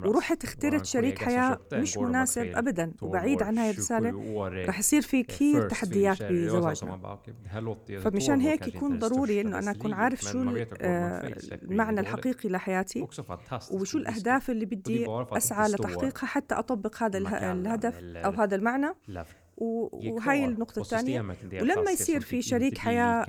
ورحت اخترت شريك حياة مش مناسب أبداً وبعيد عن هاي الرسالة رح يصير في كثير تحديات بزواجنا فمشان هيك يكون ضروري إنه أنا أكون عارف شو المعنى الحقيقي لحياتي وشو الأهداف اللي بدي أسعى لتحقيقها حتى أطبق هذا الهدف أو هذا المعنى وهاي النقطة الثانية ولما يصير في شريك حياة